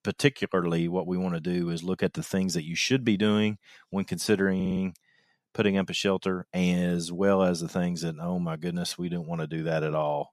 particularly, what we want to do is look at the things that you should be doing when considering. Putting up a shelter, as well as the things that oh my goodness, we did not want to do that at all,